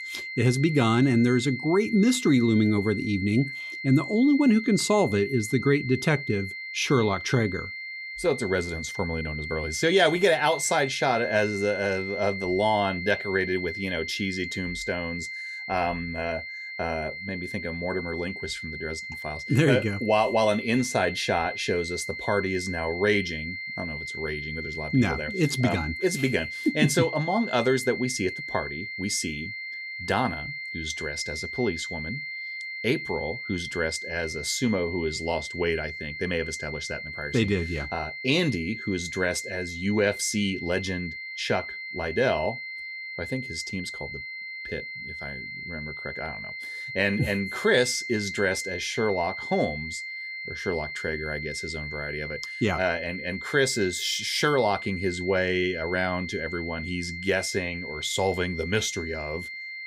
it has begun and there's a great mystery looming over the evening. And the only one who can solve it is the great detective, Sherlock Traeger. So it's a residence formerly known as Burley's. So, yeah, we get an outside shot as of the lawn decorated with, you know, cheesy tombstones. Um, uh, uh, made me think of Mortimer Lindquist from the Dresden Files. There uh, you go. While, while an inside shot shows us the party is now raging. I don't know if it's raging, but there's a lot of people no, there. It's um, begun. It's begun. And so among others that we see at the party, we see Donna, who's dressed as a policewoman april who's dressed as a sumo who has lost weight i think they may have established that in the prior season. they did yeah uh, andy who is dressed as ufc legend chuck liddell i think his team's called the pit if i remember correct i don't know and and chris is dressed as sherlock holmes or sherlock traeger i guess his own variety of it yeah uh, and and chris is sh- sherlocking his way around to everyone he's guessing or solving the mystery of